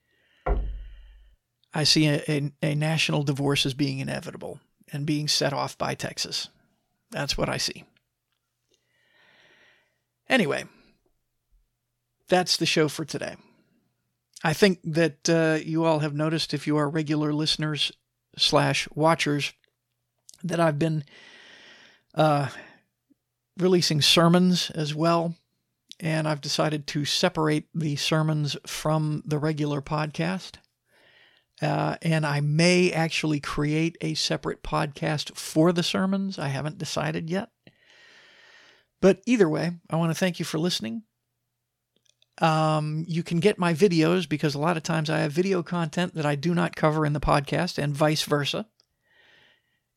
i see a, a, a national divorce as being inevitable and being set off by texas. that's what i see. anyway, that's the show for today. i think that uh, you all have noticed, if you are regular listeners slash watchers, that i've been, uh releasing sermons as well and i've decided to separate the sermons from the regular podcast uh, and i may actually create a separate podcast for the sermons i haven't decided yet but either way i want to thank you for listening um you can get my videos because a lot of times i have video content that i do not cover in the podcast and vice versa